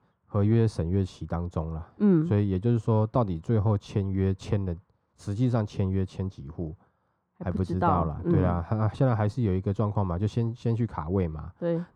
合约审阅期当中了，嗯，所以也就是说，到底最后签约签的，实际上签约签几户？还不知道了，对啊,啊，他现在还是有一个状况嘛，就先先去卡位嘛。